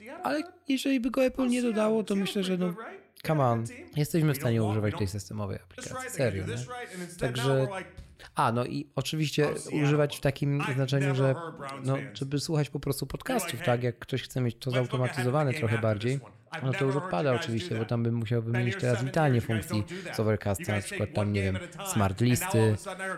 ale jeżeli by go Apple nie dodało, to myślę, że no come on, jesteśmy w stanie używać tej systemowej aplikacji, serio, nie? Także. A, no i oczywiście używać w takim znaczeniu, że, no, żeby słuchać po prostu podcastów, tak? Jak ktoś chce mieć to zautomatyzowane trochę bardziej, no to już odpada oczywiście, bo tam bym musiał wymienić teraz literalnie funkcji z Overcast'a, na przykład tam, nie wiem, smart listy,